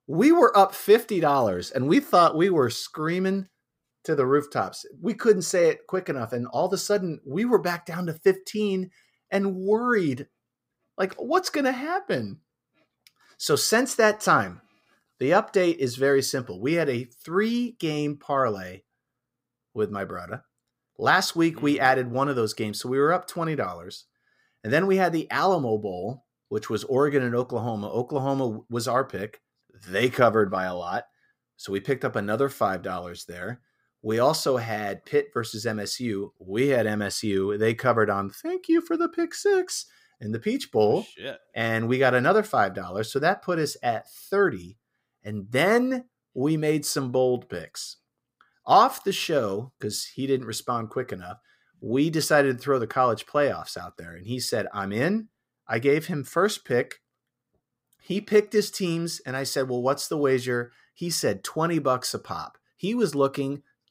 We were up $50 and we thought we were screaming to the rooftops. We couldn't say it quick enough and all of a sudden we were back down to 15 and worried. Like, what's going to happen? So, since that time, the update is very simple. We had a three game parlay with my brother. Last week, we added one of those games. So, we were up $20. And then we had the Alamo Bowl, which was Oregon and Oklahoma. Oklahoma was our pick. They covered by a lot. So, we picked up another $5 there. We also had Pitt versus MSU. We had MSU. They covered on, thank you for the pick six in the peach bowl. Oh, and we got another $5, so that put us at 30. And then we made some bold picks. Off the show cuz he didn't respond quick enough, we decided to throw the college playoffs out there and he said, "I'm in." I gave him first pick. He picked his teams and I said, "Well, what's the wager?" He said, "20 bucks a pop." He was looking